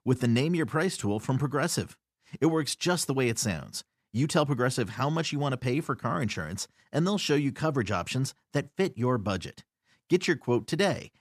with the Name Your Price tool from Progressive. It works just the way it sounds. You tell Progressive how much you want to pay for car insurance, and they'll show you coverage options that fit your budget. Get your quote today